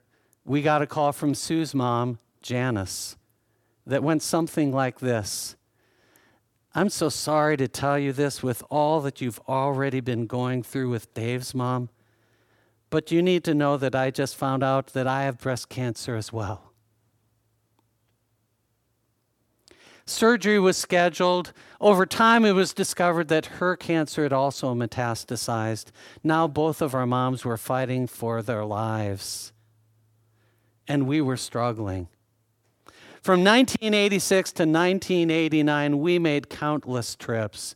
we got a call from Sue's mom, Janice, that went something like this. I'm so sorry to tell you this with all that you've already been going through with Dave's mom, but you need to know that I just found out that I have breast cancer as well. Surgery was scheduled. Over time, it was discovered that her cancer had also metastasized. Now, both of our moms were fighting for their lives. And we were struggling. From 1986 to 1989, we made countless trips